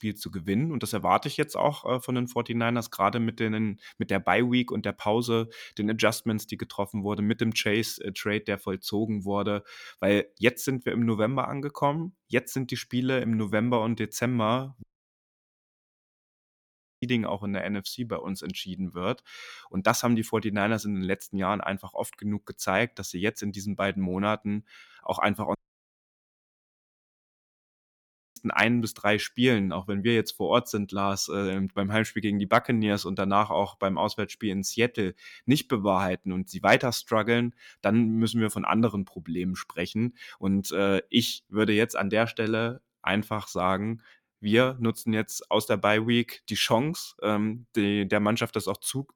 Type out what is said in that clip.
zu gewinnen. Und das erwarte ich jetzt auch äh, von den 49ers, gerade mit, mit der Bye week und der Pause, den Adjustments, die getroffen wurden, mit dem Chase-Trade, der vollzogen wurde. Weil jetzt sind wir im November angekommen, jetzt sind die Spiele im November und Dezember, wo Seeding auch in der NFC bei uns entschieden wird. Und das haben die 49ers in den letzten Jahren einfach oft genug gezeigt, dass sie jetzt in diesen beiden Monaten auch einfach on nächsten ein bis drei Spielen, auch wenn wir jetzt vor Ort sind, Lars, äh, beim Heimspiel gegen die Buccaneers und danach auch beim Auswärtsspiel in Seattle nicht bewahrheiten und sie weiter strugglen, dann müssen wir von anderen Problemen sprechen. Und äh, ich würde jetzt an der Stelle einfach sagen, wir nutzen jetzt aus der Bi-Week die Chance, ähm, die, der Mannschaft das auch